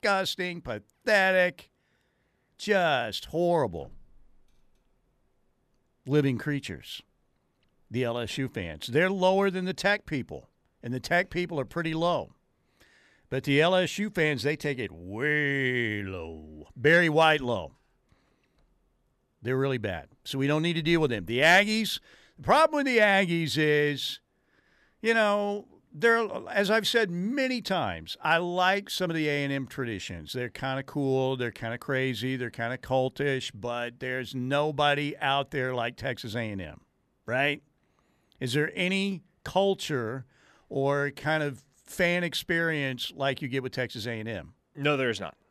pathetic, just horrible living creatures. The LSU fans, they're lower than the tech people and the tech people are pretty low. But the LSU fans, they take it way low, very white low. They're really bad. So we don't need to deal with them. The Aggies the problem with the aggies is, you know, they're, as i've said many times, i like some of the a&m traditions. they're kind of cool. they're kind of crazy. they're kind of cultish. but there's nobody out there like texas a&m. right? is there any culture or kind of fan experience like you get with texas a&m? no, there is not.